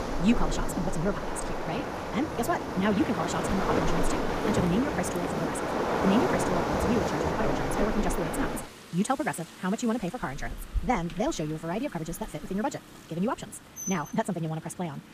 you call the shots on what's in your podcast queue, right? And guess what? Now you can call the shots on your auto insurance too. Enter the Name Your Price tool from Progressive. The Name Your Price tool puts you in charge of your auto insurance by working just the way it sounds. You tell Progressive how much you want to pay for car insurance. Then they'll show you a variety of coverages that fit within your budget, giving you options. Now, that's something you'll want to press play on.